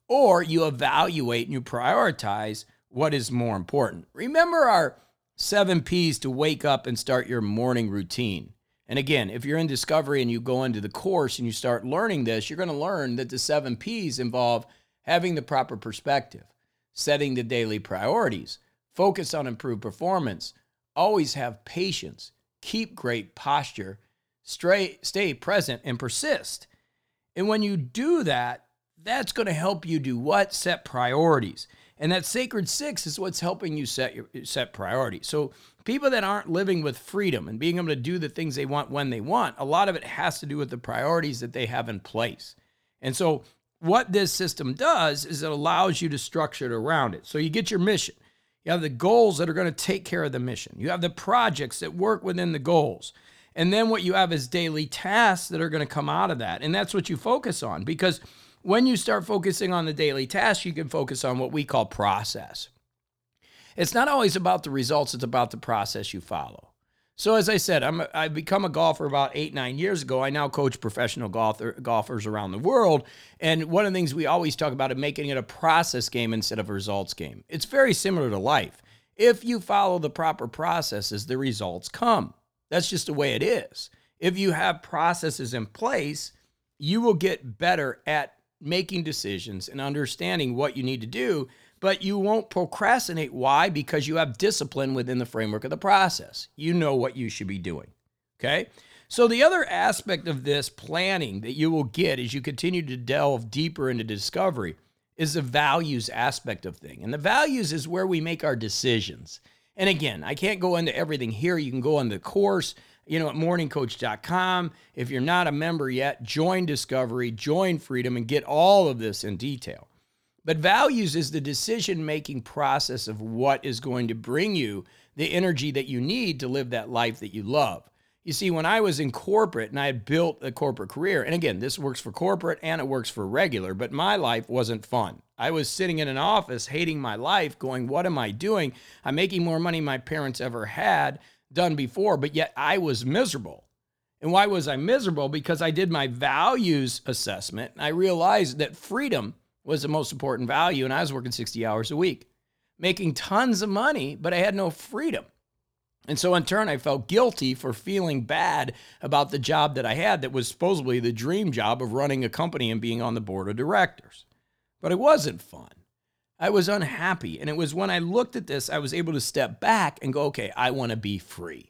or you evaluate and you prioritize what is more important. Remember our seven P's to wake up and start your morning routine. And again, if you're in discovery and you go into the course and you start learning this, you're going to learn that the seven P's involve having the proper perspective, setting the daily priorities, focus on improved performance, always have patience, keep great posture, stay present, and persist. And when you do that, that's going to help you do what? Set priorities and that sacred six is what's helping you set your set priorities so people that aren't living with freedom and being able to do the things they want when they want a lot of it has to do with the priorities that they have in place and so what this system does is it allows you to structure it around it so you get your mission you have the goals that are going to take care of the mission you have the projects that work within the goals and then what you have is daily tasks that are going to come out of that and that's what you focus on because when you start focusing on the daily tasks, you can focus on what we call process. It's not always about the results, it's about the process you follow. So, as I said, I'm a, I've become a golfer about eight, nine years ago. I now coach professional golfers, golfers around the world. And one of the things we always talk about is making it a process game instead of a results game. It's very similar to life. If you follow the proper processes, the results come. That's just the way it is. If you have processes in place, you will get better at making decisions and understanding what you need to do, but you won't procrastinate why? because you have discipline within the framework of the process. You know what you should be doing. okay? So the other aspect of this planning that you will get as you continue to delve deeper into discovery is the values aspect of thing. And the values is where we make our decisions. And again, I can't go into everything here. you can go on the course. You know, at morningcoach.com, if you're not a member yet, join Discovery, join Freedom, and get all of this in detail. But values is the decision making process of what is going to bring you the energy that you need to live that life that you love. You see, when I was in corporate and I had built a corporate career, and again, this works for corporate and it works for regular, but my life wasn't fun. I was sitting in an office, hating my life, going, What am I doing? I'm making more money my parents ever had. Done before, but yet I was miserable. And why was I miserable? Because I did my values assessment and I realized that freedom was the most important value. And I was working 60 hours a week, making tons of money, but I had no freedom. And so in turn, I felt guilty for feeling bad about the job that I had that was supposedly the dream job of running a company and being on the board of directors. But it wasn't fun. I was unhappy. And it was when I looked at this, I was able to step back and go, okay, I wanna be free.